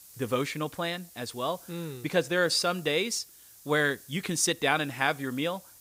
devotional plan as well, mm. because there are some days where you can sit down and have your meal,